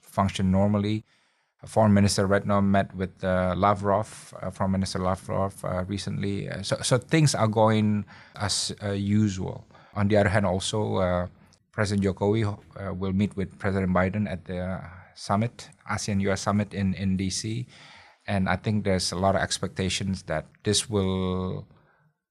function normally. Foreign Minister Retno met with uh, Lavrov, uh, Foreign Minister Lavrov, uh, recently. Uh, so, so things are going as uh, usual. On the other hand, also, uh, President Jokowi uh, will meet with President Biden at the uh, summit, ASEAN US summit in, in DC. And I think there's a lot of expectations that this will